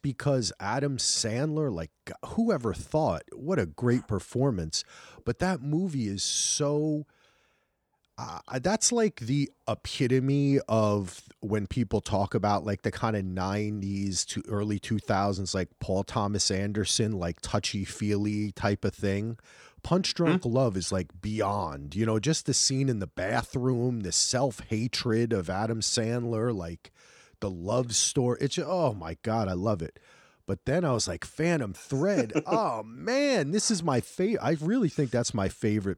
because Adam Sandler, like, whoever thought, what a great performance, but that movie is so. Uh, that's like the epitome of when people talk about like the kind of 90s to early 2000s like paul thomas anderson like touchy feely type of thing punch drunk huh? love is like beyond you know just the scene in the bathroom the self-hatred of adam sandler like the love story it's just, oh my god i love it but then I was like, "Phantom Thread." Oh man, this is my favorite. I really think that's my